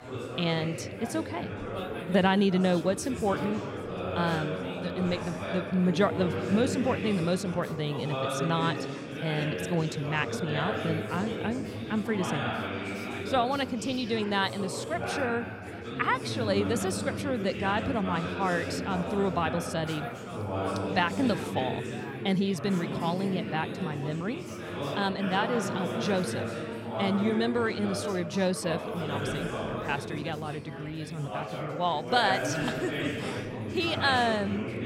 And it's okay that I need to know what's important um, the, and make them the, major, the most important thing the most important thing. And if it's not and it's going to max me out, then I, I, I'm free to say no. So I want to continue doing that. And the scripture, actually, this is scripture that God put on my heart um, through a Bible study back in the fall. And he's been recalling it back to my memory. Um, and that is um, Joseph. And you remember in the story of Joseph? I mean, obviously you're a pastor; you got a lot of degrees on the back of your wall. But he, um,